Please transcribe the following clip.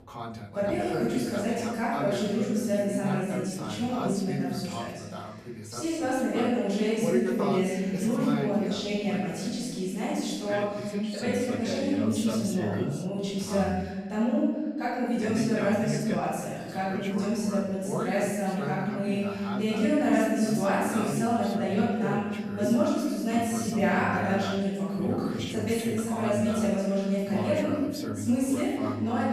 Во-первых, хочу сказать, как вообще дружба связана с саморазвитием, почему мы будем это обсуждать. Все из вас, наверное, уже испытывали дружбу, отношения романтические. И знаете, что в этих отношениях мы учимся многому. Мы учимся тому, как мы ведем себя в разных ситуациях, как мы ведем себя под стрессом, как мы реагируем на разные ситуации. И в целом это дает нам возможность узнать себя, а также мир вокруг. Соответственно, это саморазвитие, возможно, не в карьерном смысле, но